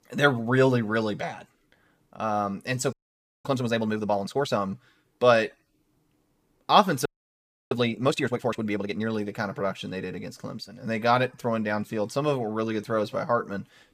they're really really bad. Um, and so Clemson was able to move the ball and score some, but. Offensively, most years Wake Forest wouldn't be able to get nearly the kind of production they did against Clemson, and they got it throwing downfield. Some of it were really good throws by Hartman,